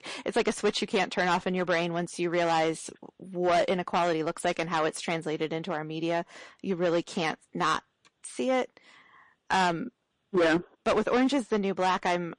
it's like a switch you can't turn off in your brain once you realize what inequality looks like and how it's translated into our media you really can't not see it um yeah but with orange is the new black i'm